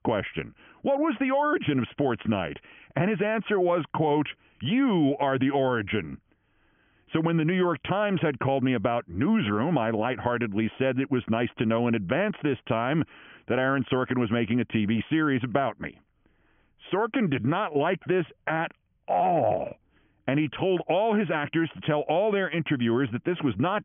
question: What was the origin of Sports Night? And his answer was, quote, You are the origin. So when the New York Times had called me about newsroom, I lightheartedly said it was nice to know in advance this time that Aaron Sorkin was making a TV series about me. Sorkin did not like this at all. And he told all his actors to tell all their interviewers that this was not